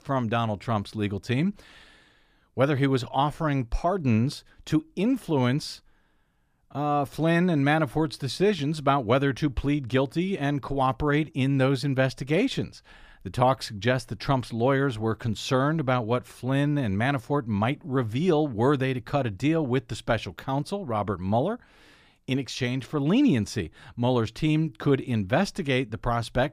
from Donald Trump's legal team, whether he was offering pardons to influence uh, Flynn and Manafort's decisions about whether to plead guilty and cooperate in those investigations. The talk suggests that Trump's lawyers were concerned about what Flynn and Manafort might reveal were they to cut a deal with the special counsel Robert Mueller, in exchange for leniency. Mueller's team could investigate the